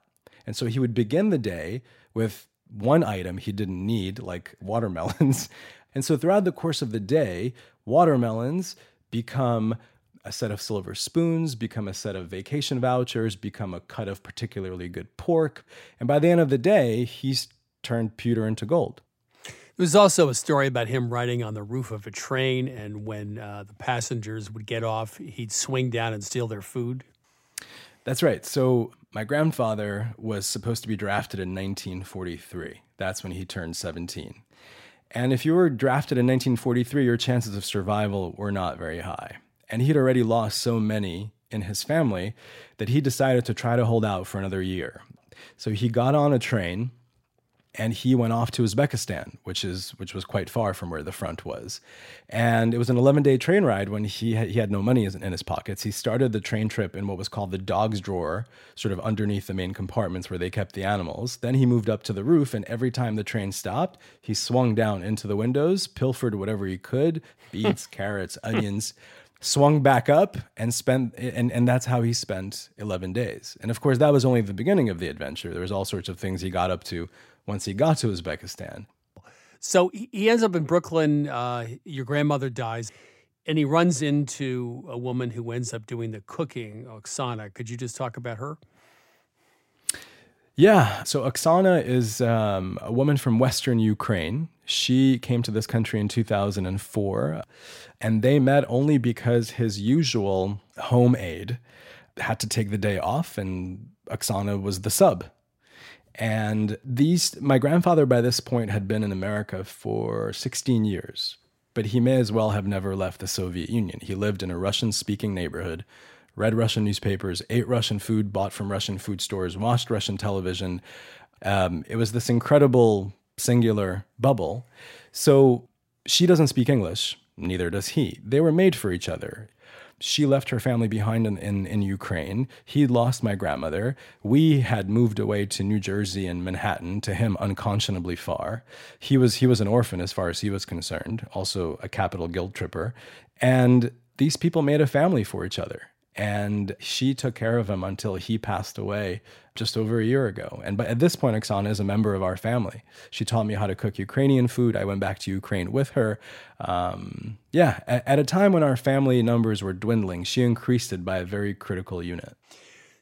And so he would begin the day with. One item he didn't need, like watermelons. And so, throughout the course of the day, watermelons become a set of silver spoons, become a set of vacation vouchers, become a cut of particularly good pork. And by the end of the day, he's turned pewter into gold. There was also a story about him riding on the roof of a train, and when uh, the passengers would get off, he'd swing down and steal their food. That's right. So, my grandfather was supposed to be drafted in 1943. That's when he turned 17. And if you were drafted in 1943, your chances of survival were not very high. And he'd already lost so many in his family that he decided to try to hold out for another year. So, he got on a train and he went off to uzbekistan which is which was quite far from where the front was and it was an 11 day train ride when he ha- he had no money in his pockets he started the train trip in what was called the dog's drawer sort of underneath the main compartments where they kept the animals then he moved up to the roof and every time the train stopped he swung down into the windows pilfered whatever he could beets carrots onions swung back up and spent and and that's how he spent 11 days and of course that was only the beginning of the adventure there was all sorts of things he got up to once he got to uzbekistan so he ends up in brooklyn uh, your grandmother dies and he runs into a woman who ends up doing the cooking oksana could you just talk about her yeah so oksana is um, a woman from western ukraine she came to this country in 2004 and they met only because his usual home aid had to take the day off and oksana was the sub and these, my grandfather by this point had been in America for 16 years, but he may as well have never left the Soviet Union. He lived in a Russian speaking neighborhood, read Russian newspapers, ate Russian food, bought from Russian food stores, watched Russian television. Um, it was this incredible singular bubble. So she doesn't speak English, neither does he. They were made for each other. She left her family behind in, in, in Ukraine. he lost my grandmother. We had moved away to New Jersey and Manhattan, to him, unconscionably far. He was, he was an orphan as far as he was concerned, also a capital guild tripper. And these people made a family for each other. And she took care of him until he passed away just over a year ago. And but at this point, Oksana is a member of our family. She taught me how to cook Ukrainian food. I went back to Ukraine with her. Um, yeah, at a time when our family numbers were dwindling, she increased it by a very critical unit.